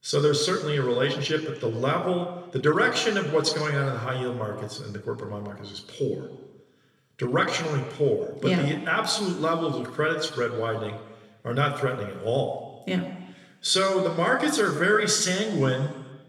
So there's certainly a relationship, but the level, the direction of what's going on in the high yield markets and the corporate bond market markets is poor, directionally poor. But yeah. the absolute levels of credit spread widening are not threatening at all. Yeah. So the markets are very sanguine